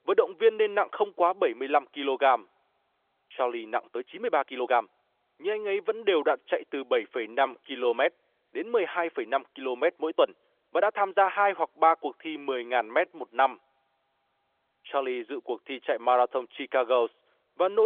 vận động viên nên nặng không quá 75kg. Charlie nặng tới 93kg, nhưng anh ấy vẫn đều đặn chạy từ 7,5 km đến 12,5 km mỗi tuần và đã tham gia hai hoặc ba cuộc thi 10.000 m một năm. Charlie dự cuộc thi chạy Marathon Chicago và nỗ